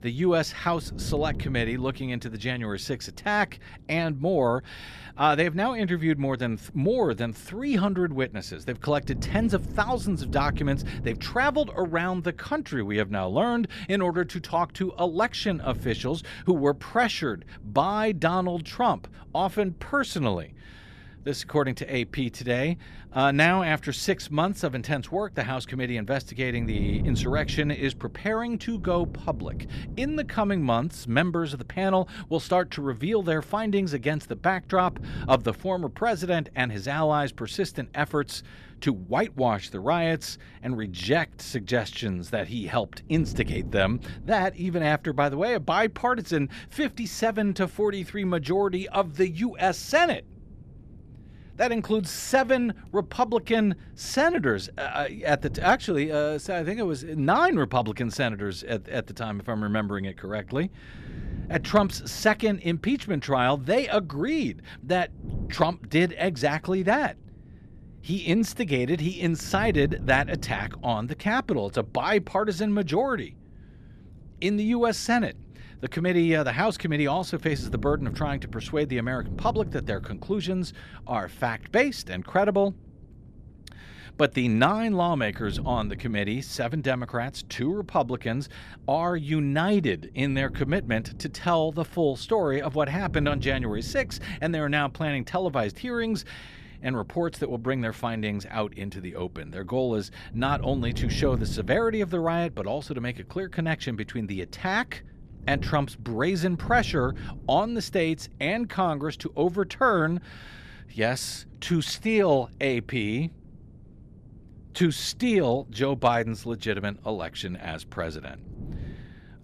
the. US House Select Committee looking into the January 6 attack, and more, uh, they've now interviewed more than th- more than 300 witnesses. They've collected tens of thousands of documents. They've traveled around the country, we have now learned, in order to talk to election officials who were pressured by Donald Trump, often personally. This, according to AP Today. Uh, now, after six months of intense work, the House committee investigating the insurrection is preparing to go public. In the coming months, members of the panel will start to reveal their findings against the backdrop of the former president and his allies' persistent efforts to whitewash the riots and reject suggestions that he helped instigate them. That, even after, by the way, a bipartisan 57 to 43 majority of the U.S. Senate. That includes seven Republican senators at the t- Actually, uh, I think it was nine Republican senators at, at the time, if I'm remembering it correctly. At Trump's second impeachment trial, they agreed that Trump did exactly that. He instigated, he incited that attack on the Capitol. It's a bipartisan majority in the U.S. Senate the committee uh, the house committee also faces the burden of trying to persuade the american public that their conclusions are fact-based and credible but the 9 lawmakers on the committee seven democrats two republicans are united in their commitment to tell the full story of what happened on january 6 and they are now planning televised hearings and reports that will bring their findings out into the open their goal is not only to show the severity of the riot but also to make a clear connection between the attack and Trump's brazen pressure on the states and Congress to overturn, yes, to steal AP, to steal Joe Biden's legitimate election as president.